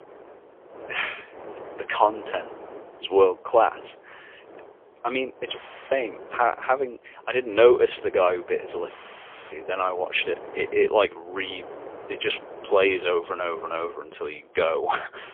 the content is world class. I mean, it's saying. Ha- having I didn't notice the guy who bit his lip immediately. Then I watched it. It, it like re. It just plays over and over and over until you go.